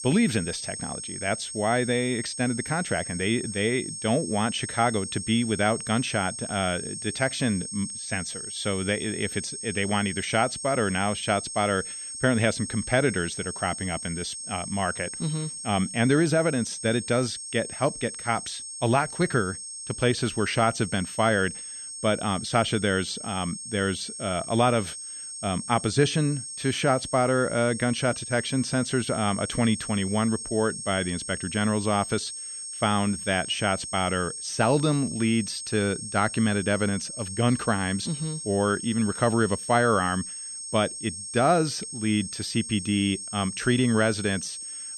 believes in this technology. That's why they extended the contract, and they, they don't want Chicago to be without gunshot uh, detection sensors. So they if it's they want either ShotSpotter now. ShotSpotter apparently has some competitors that are cropping up in this uh, market, mm-hmm. um, and there is evidence that it does get help get cops a lot quicker to places where shots have been fired. But um, Sasha, there's um, there's uh, a lot of um, opposition to ShotSpotter uh, gunshot detection sensors. Um, a 2021 report by the Inspector General's Office found that ShotSpotter seldom leads to documented evidence of gun crimes mm-hmm. or even recovery of a firearm, but it does lead to CPD um, treating residents.